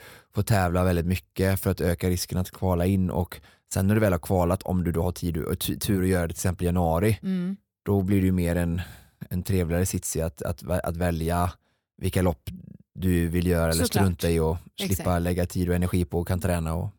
få tävla väldigt mycket för att öka risken att kvala in. Och Sen när du väl har kvalat, om du då har tur att göra det till exempel i januari, mm. då blir det ju mer en, en trevligare sits i att, att, att, att välja vilka lopp du vill göra eller Såklart. strunta i och Exakt. slippa lägga tid och energi på och kan träna. Och...